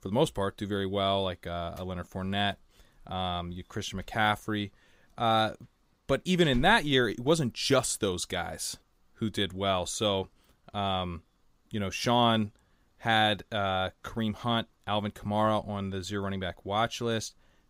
for the most part do very well, like uh, Leonard Fournette, um, you Christian McCaffrey. Uh, but even in that year, it wasn't just those guys who did well. So, um, you know, Sean had uh, Kareem Hunt, Alvin Kamara on the zero running back watch list.